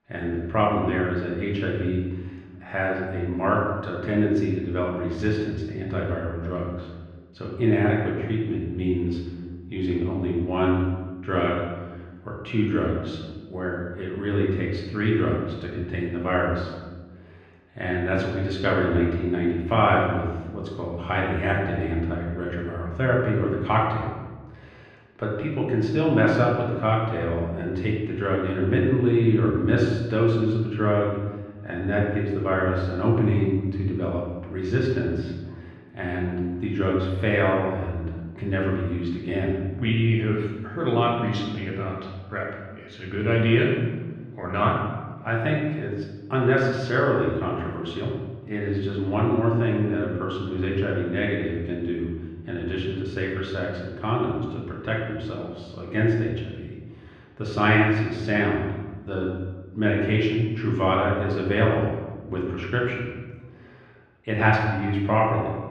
And the problem there is that HIV has a marked tendency to develop resistance to antiviral drugs. So, inadequate treatment means using only one drug or two drugs, where it really takes three drugs to contain the virus. And that's what we discovered in 1995 with what's called highly active antiretroviral therapy or the cocktail. But people can still mess up with the cocktail and take the drug intermittently or miss doses of a drug, and that gives the virus an opening to develop resistance, and the drugs fail and can never be used again. We have heard a lot recently about PrEP. Is it a good idea or not? I think it's. Unnecessarily controversial. It is just one more thing that a person who's HIV negative can do in addition to safer sex and condoms to protect themselves against HIV. The science is sound. The medication, Truvada, is available with prescription. It has to be used properly,